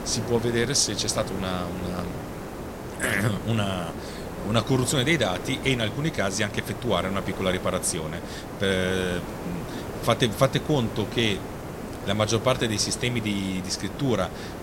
si può vedere se c'è stata una... una una, una corruzione dei dati e in alcuni casi anche effettuare una piccola riparazione. Eh, fate, fate conto che la maggior parte dei sistemi di, di scrittura,